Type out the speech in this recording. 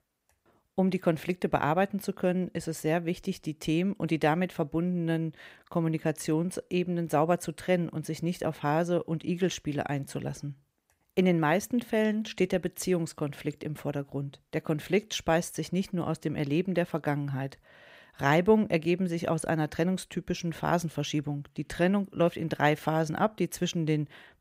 Um die Konflikte bearbeiten zu können, ist es sehr wichtig, die Themen und die damit verbundenen Kommunikationsebenen sauber zu trennen und sich nicht auf Hase und Igelspiele einzulassen. In den meisten Fällen steht der Beziehungskonflikt im Vordergrund. Der Konflikt speist sich nicht nur aus dem Erleben der Vergangenheit, Reibung ergeben sich aus einer trennungstypischen Phasenverschiebung. Die Trennung läuft in drei Phasen ab, die zwischen den